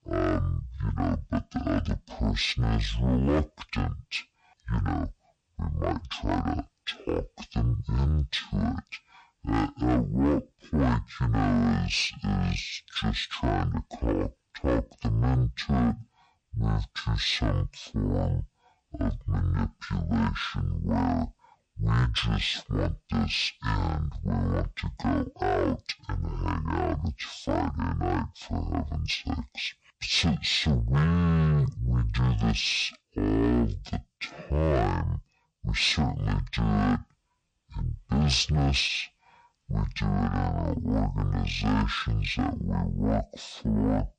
um, you know, but the other person is reluctant. You know, we might try to talk them into it. At, at what point, you know, is is just trying to talk, talk them into it move to some form of manipulation where we just want this end? We want to go out and hang out. It's Friday night, for heaven's sakes. So so we we do this all the time. We certainly do it. In business we do it in our organizations that we work for